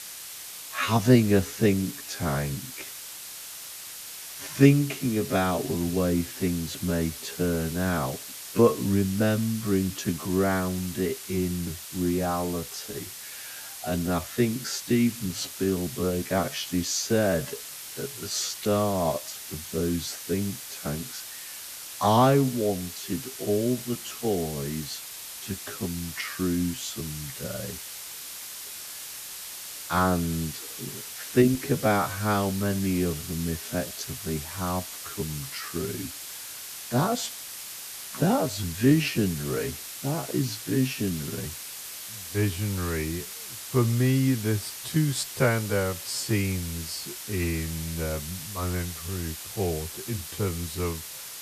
having a think tank thinking about the way things may turn out, but remembering to ground it in reality. And I think Steven Spielberg actually said at the start of those think tanks, I wanted all the toys to come true someday. And think about how many of them effectively have come true. That's, that's visionary, that is visionary. Visionary. For me, there's two standout scenes in uh, my entry report in terms of